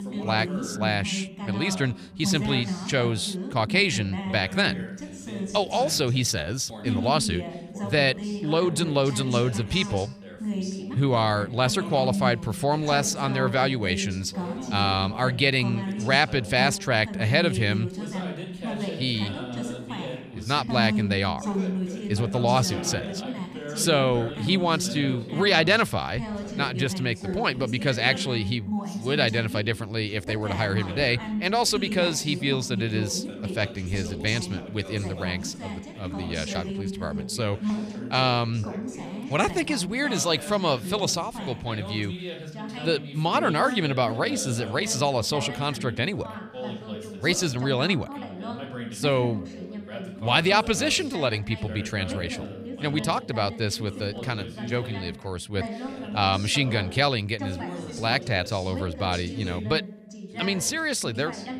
black slash middle eastern he simply chose caucasian back then oh also he says in the lawsuit that Loads and loads and loads of people who are lesser qualified perform less on their evaluations um, are getting rapid fast tracked ahead of him. He is not black and they are, is what the lawsuit says. So he wants to re-identify, not just to make the point, but because actually he would identify differently if they were to hire him today, and also because he feels that it is affecting his advancement within the ranks of the of the uh, Chicago Police Department. So. Um, what I think is weird is like from a philosophical point of view, the modern argument about race is that race is all a social construct anyway. Race isn't real anyway, so why the opposition to letting people be transracial? You know, we talked about this with the, kind of jokingly, of course, with uh, Machine Gun Kelly and getting his black tats all over his body. You know, but I mean seriously, they're.